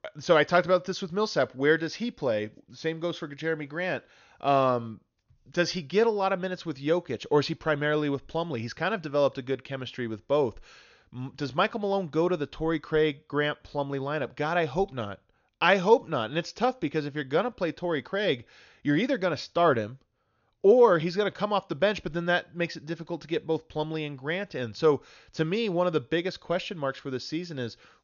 So I talked about this with Millsap. Where does he play? Same goes for Jeremy Grant. Um, does he get a lot of minutes with Jokic, or is he primarily with Plumlee? He's kind of developed a good chemistry with both. Does Michael Malone go to the Tory Craig Grant Plumlee lineup? God, I hope not. I hope not. And it's tough because if you're gonna play Tory Craig, you're either gonna start him or he's gonna come off the bench, but then that makes it difficult to get both Plumley and Grant in. So to me, one of the biggest question marks for this season is